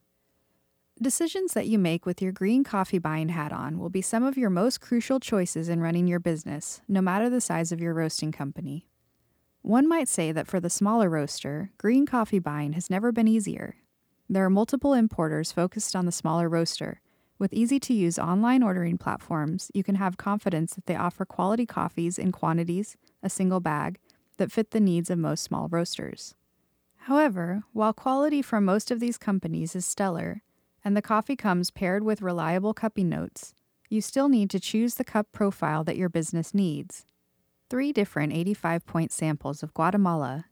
Decisions that you make with your green coffee buying hat on will be some of your most crucial choices in running your business, no matter the size of your roasting company. One might say that for the smaller roaster, green coffee buying has never been easier. There are multiple importers focused on the smaller roaster. With easy to use online ordering platforms, you can have confidence that they offer quality coffees in quantities, a single bag, that fit the needs of most small roasters. However, while quality from most of these companies is stellar, and the coffee comes paired with reliable cupping notes, you still need to choose the cup profile that your business needs. Three different 85 point samples of Guatemala,